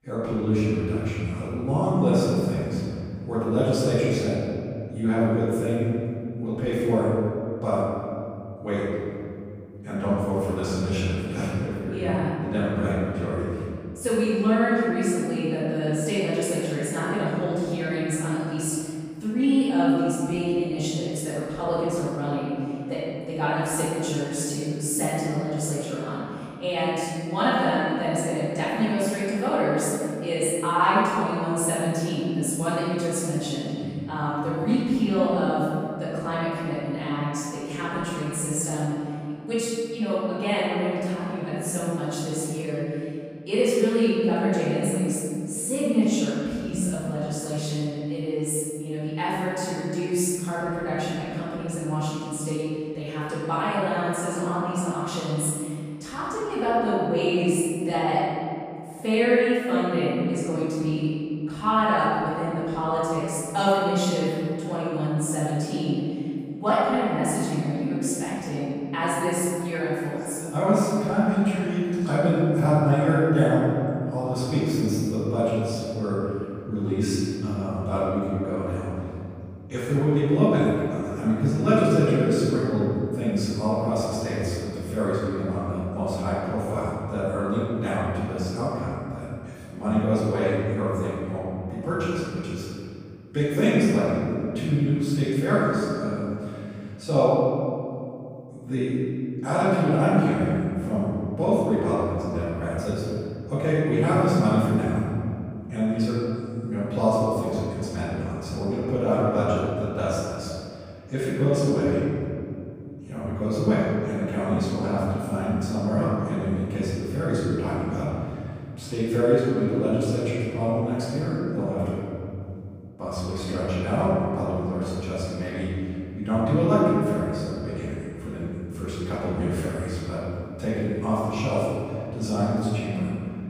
air pollution reduction, a long list of things where the legislature said, You have a good thing, we'll pay for it, but wait and don't vote for this initiative if you're yeah. the Democratic majority. So we learned recently that the state legislature is not going to hold hearings on at least. Three of these big initiatives that Republicans are running that they got enough signatures to send to the legislature on. And one of them that is going to definitely go straight to voters is I 2117, this one that you just mentioned. Mm-hmm. Um, the repeal of the Climate Commitment Act, the cap and trade system, which, you know, again, we're going to be talking about it so much this year. It is really Governor Jay Inslee's. Signature piece of legislation. It is, you know, the effort to reduce carbon production by companies in Washington state. They have to buy allowances on these auctions. Talk to me about the ways that ferry funding is going to be caught up within the politics of Initiative 2117. What kind of messaging are you expecting as this year unfolds? I was kind of intrigued. I've been had my ear down. All this week since the budgets were released uh, about a week ago now, if there would be blowback on that. I mean, because the legislature has sprinkled things all across the states, with the ferries being among the most high profile, that are linked now to this outcome that if the money goes away, your thing won't be purchased, which is big things like a, two new state ferries. Uh, so the attitude I'm hearing from both Republicans and Democrats is. Okay, we have this money for now, and these are you know, plausible things we could spend it on. So we're gonna put out a budget that does this. If it goes away, you know, it goes away. And the counties will have to find somewhere else. And in in case of the ferries we we're talking about, state ferries will be the legislature's problem next year. They'll have to possibly stretch it out. Republicans are suggesting maybe we don't do electric ferries at the beginning for the first couple new ferries, but take an off the shelf design that's cheaper.